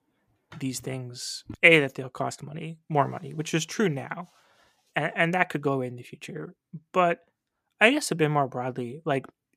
these things a that they'll cost money more money which is true now a- and that could go away in the future but i guess a bit more broadly like